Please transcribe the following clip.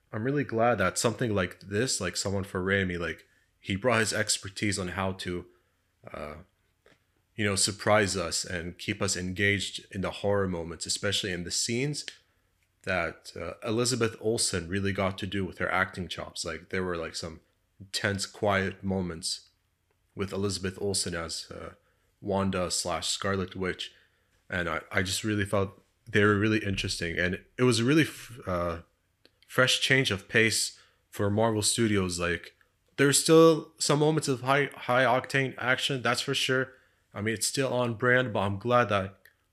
i'm really glad that something like this like someone for Remy like he brought his expertise on how to uh you know, surprise us and keep us engaged in the horror moments, especially in the scenes that uh, Elizabeth Olsen really got to do with her acting chops. Like there were like some tense, quiet moments with Elizabeth Olsen as uh, Wanda slash Scarlet Witch, and I, I just really felt they were really interesting, and it was a really f- uh, fresh change of pace for Marvel Studios. Like there's still some moments of high high octane action, that's for sure. I mean it's still on brand, but I'm glad that